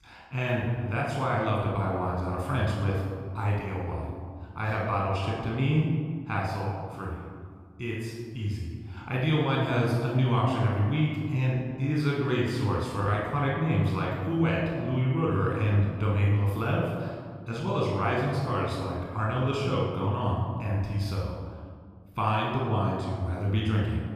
and that's why I love to buy wines out of France with Ideal Wine. I have bottles shipped to me, hassle free. It's easy. Ideal Wine has a new auction every week and is a great source for iconic names like Ouette, Louis Roder, and Domaine Lefleve, as well as rising stars like Arnaud Lachaud, Gonon, and Tissot. Find the wines you'd rather be drinking